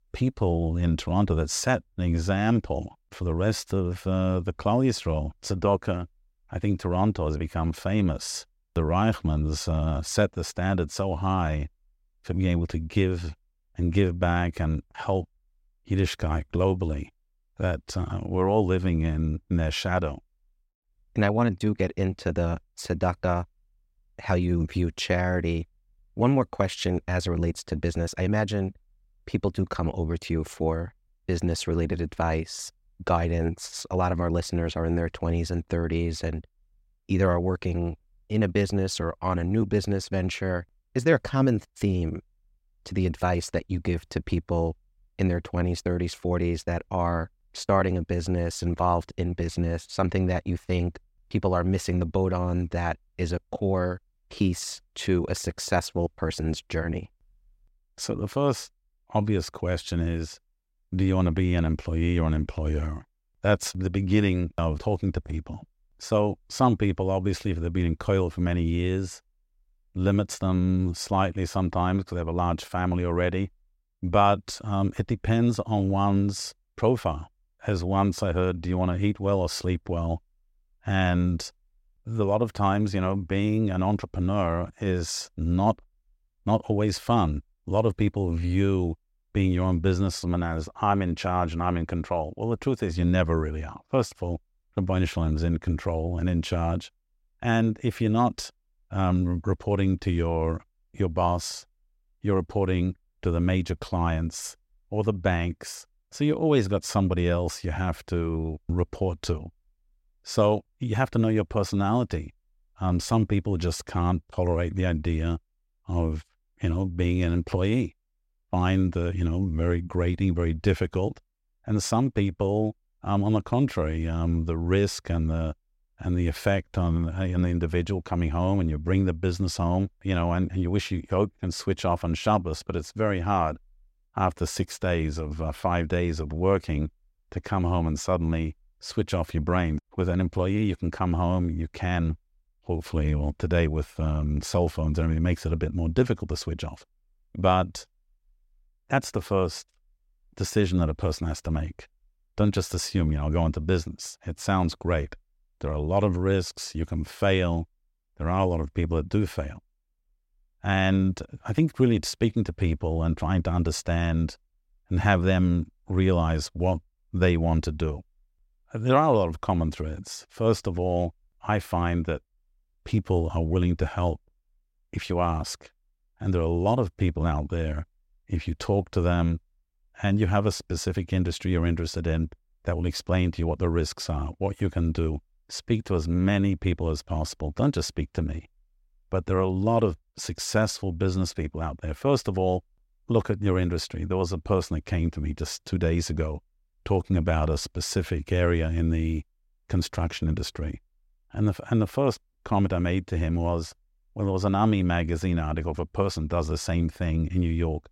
people in Toronto that set an example for the rest of uh, the Klal role. Sadoka, I think Toronto has become famous. The Reichmans uh, set the standard so high to be able to give and give back and help Yiddish guy globally that uh, we're all living in, in their shadow. And I want to do get into the tzedakah, how you view charity. One more question as it relates to business, I imagine People do come over to you for business related advice, guidance. A lot of our listeners are in their 20s and 30s and either are working in a business or on a new business venture. Is there a common theme to the advice that you give to people in their 20s, 30s, 40s that are starting a business, involved in business, something that you think people are missing the boat on that is a core piece to a successful person's journey? So the first obvious question is, do you want to be an employee or an employer? That's the beginning of talking to people. So some people, obviously if they've been in coil for many years, limits them slightly sometimes because they have a large family already. but um, it depends on one's profile as once I heard, do you want to eat well or sleep well? And a lot of times, you know being an entrepreneur is not not always fun. A lot of people view, being your own businessman as i'm in charge and i'm in control well the truth is you never really are first of all the boss is in control and in charge and if you're not um, reporting to your your boss you're reporting to the major clients or the banks so you always got somebody else you have to report to so you have to know your personality um, some people just can't tolerate the idea of you know being an employee Find the, uh, you know, very grating, very difficult. And some people, um, on the contrary, um, the risk and the and the effect on, on the individual coming home and you bring the business home, you know, and you wish you can switch off on Shabbos, but it's very hard after six days of uh, five days of working to come home and suddenly switch off your brain. With an employee, you can come home, you can hopefully, well, today with um, cell phones, I mean, it makes it a bit more difficult to switch off. But that's the first decision that a person has to make. don't just assume you know, I'll go into business. it sounds great. there are a lot of risks. you can fail. there are a lot of people that do fail. and i think really it's speaking to people and trying to understand and have them realize what they want to do. there are a lot of common threads. first of all, i find that people are willing to help if you ask. and there are a lot of people out there if you talk to them and you have a specific industry you're interested in that will explain to you what the risks are, what you can do, speak to as many people as possible. Don't just speak to me, but there are a lot of successful business people out there. First of all, look at your industry. There was a person that came to me just two days ago talking about a specific area in the construction industry. And the, and the first comment I made to him was, well, there was an Army Magazine article of a person does the same thing in New York,